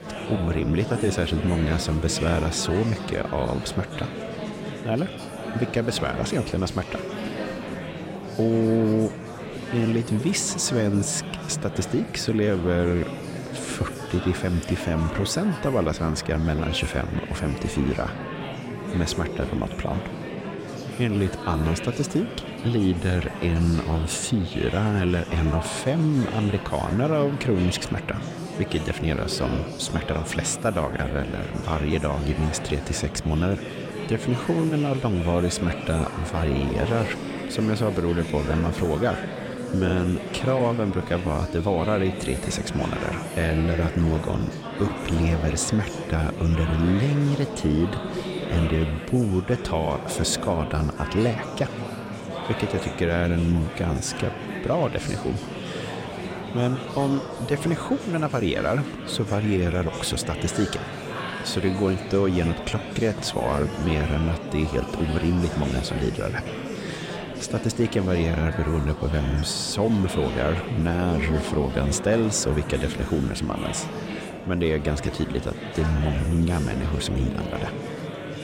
orimligt att det är särskilt många som besväras så mycket av smärta. Eller? Vilka besväras egentligen av smärta? Och enligt viss svensk statistik så lever 40 till 55 procent av alla svenskar mellan 25 och 54 med smärta på något plan. Enligt annan statistik lider en av fyra eller en av fem amerikaner av kronisk smärta, vilket definieras som smärta de flesta dagar eller varje dag i minst tre till sex månader. Definitionen av långvarig smärta varierar. Som jag sa beror det på vem man frågar, men kraven brukar vara att det varar i tre till sex månader eller att någon upplever smärta under längre tid än det borde ta för skadan att läka, vilket jag tycker är en ganska bra definition. Men om definitionerna varierar, så varierar också statistiken. Så det går inte att ge något klockrent svar mer än att det är helt orimligt många som lider av det här. Statistiken varierar beroende på vem som frågar, när frågan ställs och vilka definitioner som används. Men det är ganska tydligt att det är många människor som är inblandade.